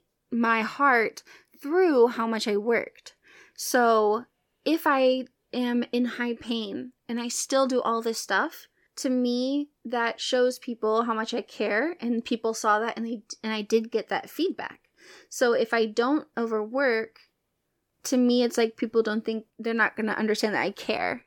my heart through how much I worked. So if I am in high pain and I still do all this stuff, to me that shows people how much I care and people saw that and they and I did get that feedback. So if I don't overwork to me, it's like people don't think they're not gonna understand that I care.